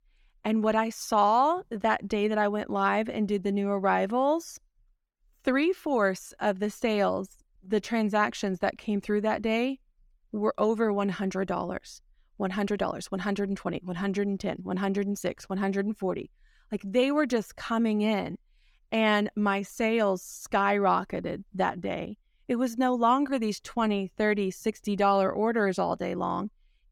And what I saw that day that I went live and did the new arrivals three fourths of the sales, the transactions that came through that day were over $100, $100, $120, $110, $106, $140 like they were just coming in and my sales skyrocketed that day it was no longer these 20 30 60 dollar orders all day long